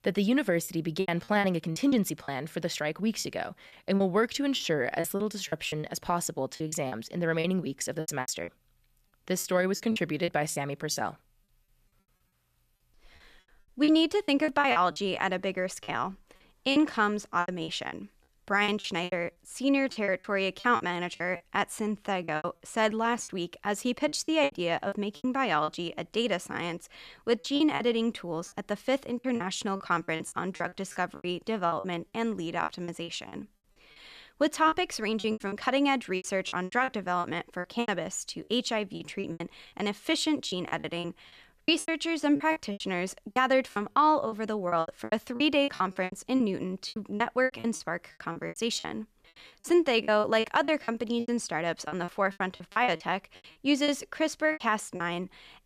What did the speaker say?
that the university began planning a contingency plan for the strike weeks ago and will work to ensure as little disruption as possible to exams in the remaining weeks of the semester. This story was contributed by Sammy Purcell. We need to think of biology at a bigger scale. In comes automation. Brian Schneider, senior territory account manager at Synthego, said last week as he pitched the idea of making biology a data science with gene editing tools at the fifth international conference on drug discovery, development, and lead optimization. With topics ranging from cutting-edge research on drug development for cannabis to HIV treatment and efficient gene editing. Researchers and practitioners gathered from all over the world for a three-day conference in Newton to network and spark conversation. Synthego, like other companies and startups on the forefront of biotech, uses CRISPR-Cas9,